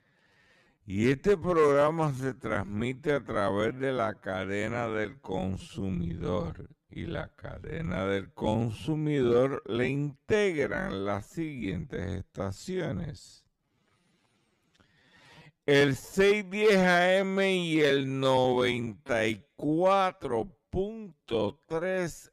y este programa se transmite a través de la cadena del consumidor y la cadena del consumidor le integran las siguientes estaciones: el 610 AM y el